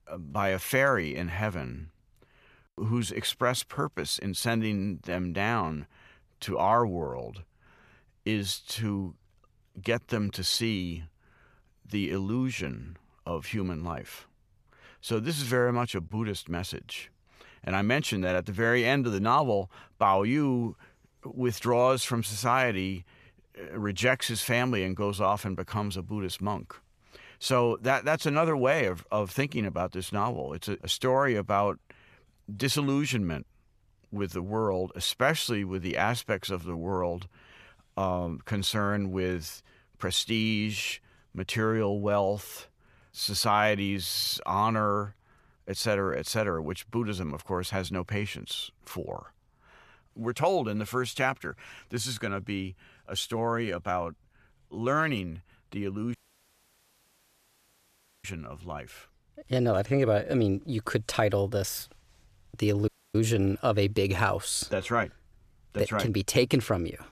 by a fairy in heaven whose express purpose in sending them down to our world is to get them to see the illusion of human life. So, this is very much a Buddhist message. And I mentioned that at the very end of the novel, Bao Yu withdraws from society rejects his family and goes off and becomes a buddhist monk so that that's another way of of thinking about this novel it's a, a story about disillusionment with the world especially with the aspects of the world um, concerned with prestige material wealth society's honor etc cetera, etc cetera, which buddhism of course has no patience for we're told in the first chapter this is going to be a story about learning the illusion of life yeah no i think about it, i mean you could title this the illusion of a big house that's right that's that right. can be taken from you